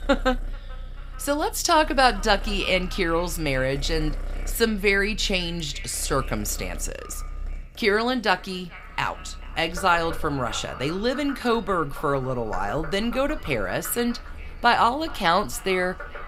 so let's talk about Ducky and Kirill's marriage and some very changed circumstances. Kirill and Ducky, out. Exiled from Russia. They live in Coburg for a little while, then go to Paris, and by all accounts, they're